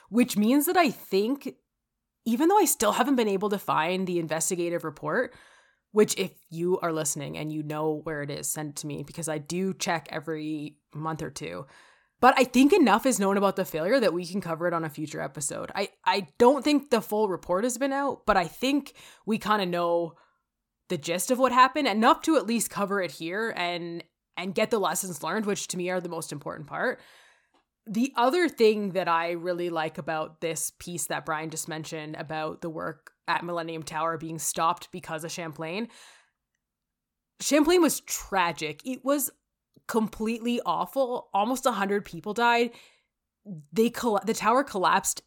which means that I think. Even though I still haven't been able to find the investigative report, which if you are listening and you know where it is, send it to me because I do check every month or two. But I think enough is known about the failure that we can cover it on a future episode. I, I don't think the full report has been out, but I think we kind of know the gist of what happened. Enough to at least cover it here and and get the lessons learned, which to me are the most important part. The other thing that I really like about this piece that Brian just mentioned about the work at Millennium Tower being stopped because of Champlain. Champlain was tragic. It was completely awful. Almost 100 people died. They coll- the tower collapsed